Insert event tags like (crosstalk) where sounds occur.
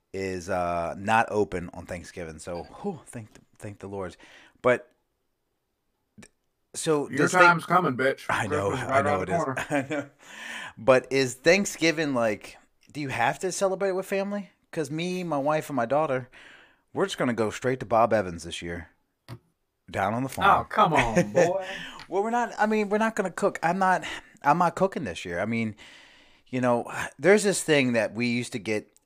is uh, not open on Thanksgiving, so whew, thank thank the Lord. But th- so your time's they- coming, come? bitch. I know, I, I know the it corner. is. (laughs) but is Thanksgiving like? Do you have to celebrate with family? 'Cause me, my wife and my daughter, we're just gonna go straight to Bob Evans this year. Down on the farm. Oh, come on, boy. (laughs) well we're not I mean, we're not gonna cook. I'm not I'm not cooking this year. I mean, you know, there's this thing that we used to get